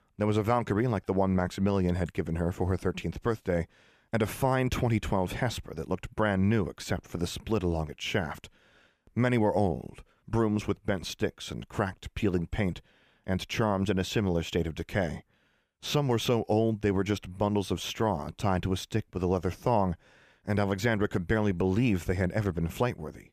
There was a Valkyrie like the one Maximilian had given her for her thirteenth birthday, and a fine 2012 Hesper that looked brand new except for the split along its shaft many were old brooms with bent sticks and cracked peeling paint and charms in a similar state of decay some were so old they were just bundles of straw tied to a stick with a leather thong and alexandra could barely believe they had ever been flightworthy